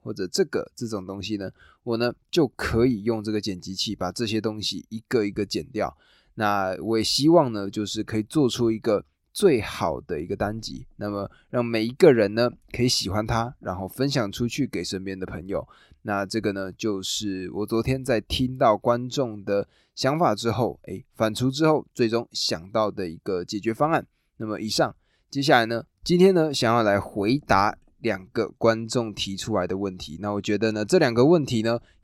”或者“这个”这种东西呢，我呢就可以用这个剪辑器把这些东西一个一个剪掉。那我也希望呢，就是可以做出一个最好的一个单集，那么让每一个人呢可以喜欢它，然后分享出去给身边的朋友。那这个呢，就是我昨天在听到观众的想法之后，诶，反刍之后，最终想到的一个解决方案。那么以上，接下来呢？今天呢，想要来回答两个观众提出来的问题。那我觉得呢，这两个问题呢